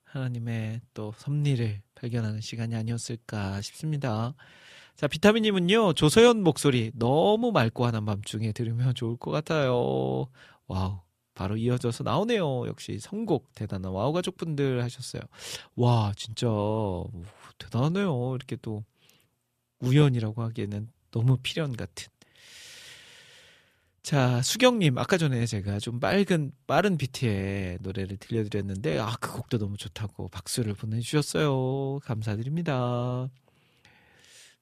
하나님의 또 섭리를 발견하는 시간이 아니었을까 싶습니다. 자 비타민님은요 조서연 목소리 너무 맑고한 한밤중에 들으면 좋을 것 같아요. 와우 바로 이어져서 나오네요. 역시 성곡 대단한 와우 가족분들 하셨어요. 와 진짜 대단하네요 이렇게 또 우연이라고 하기에는 너무 필연 같은. 자 수경님 아까 전에 제가 좀빨은 빠른 비트의 노래를 들려드렸는데 아그 곡도 너무 좋다고 박수를 보내주셨어요 감사드립니다